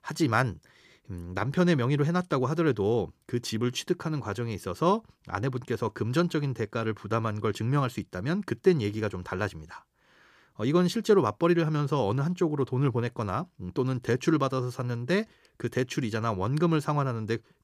하지만, 남편의 명의로 해놨다고 하더라도 그 집을 취득하는 과정에 있어서 아내분께서 금전적인 대가를 부담한 걸 증명할 수 있다면 그땐 얘기가 좀 달라집니다. 이건 실제로 맞벌이를 하면서 어느 한쪽으로 돈을 보냈거나 또는 대출을 받아서 샀는데 그 대출이자나 원금을 상환하는데